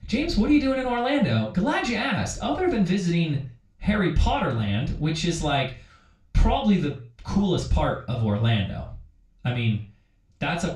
James, what are you doing in Orlando? Glad you asked. Other than visiting Harry Potter Land, which is like probably the coolest part of Orlando, I mean, that's a